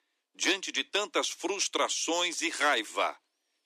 diante de tantas frustrações e raiva?